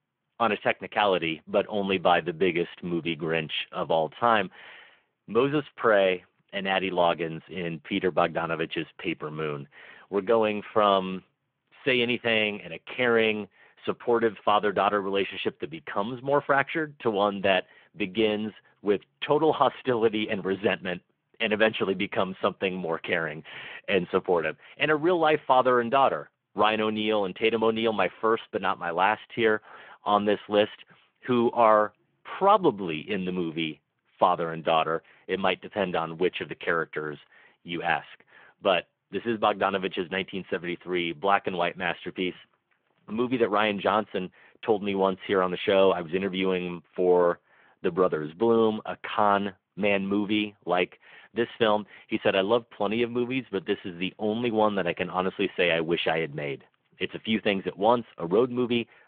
on a technicality, but only by the biggest movie Grinch of all time. Moses Prey and Addie Loggins in Peter Bogdanovich's Paper Moon. We're going from say anything and a caring, supportive father daughter relationship that becomes more fractured to one that begins with total hostility and resentment and eventually becomes something more caring and supportive. And a real life father and daughter. Ryan O'Neill and Tatum O'Neill, my first but not my last here on this list, who are probably in the movie Father and Daughter. It might depend on which of the characters you ask. But this is Bogdanovich's 1973 black and white masterpiece. A movie that Ryan Johnson told me once here on the show. I was interviewing for The Brothers Bloom, a con. Man movie like this film. He said, I love plenty of movies, but this is the only one that I can honestly say I wish I had made. It's a few things at once a road movie,